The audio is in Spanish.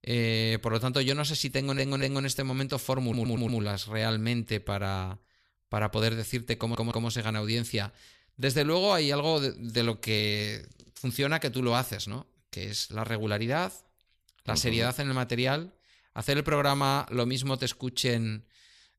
¿eh? Uh-huh. Eh, por lo tanto, yo no sé si tengo en este momento fórmulas realmente para, para poder decirte cómo se gana audiencia. Desde luego hay algo de, de lo que funciona que tú lo haces, ¿no? Que es la regularidad, la uh-huh. seriedad en el material. Hacer el programa lo mismo te escuchen